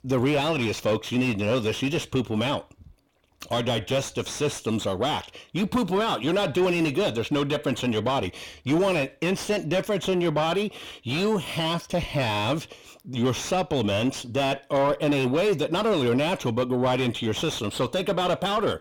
The reality is, folks, you need to know this. You just poop them out. Our digestive systems are racked. You poop them out, you're not doing any good. There's no difference in your body. You want an instant difference in your body? You have to have your supplements that are in a way that not only are natural, but go right into your system. So think about a powder.